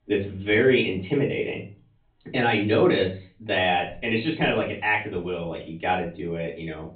that's very intimidating. And I notice that, and it's just kind of like an act of the will, like you gotta do it, you know,